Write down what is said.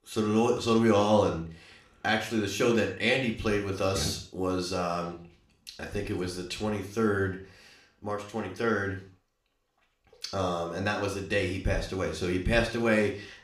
so do so do so do we all and actually the show that Andy played with us yep. was um I think it was the 23rd March 23rd um and that was the day he passed away so he passed away